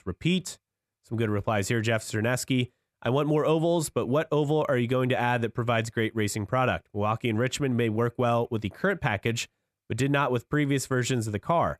Repeat. Some good replies here, Jeff Cerneski. I want more ovals, but what oval are you going to add that provides great racing product? Milwaukee and Richmond may work well with the current package, but did not with previous versions of the car.